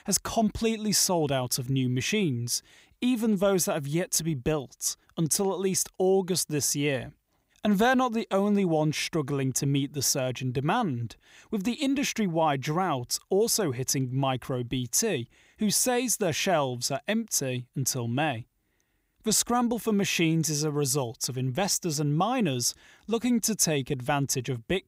has completely sold out of new machines, even those that have yet to be built, until at least August this year. And they're not the only ones struggling to meet the surge in demand, with the industry wide drought also hitting MicroBT, who says their shelves are empty until May. The scramble for machines is a result of investors and miners looking to take advantage of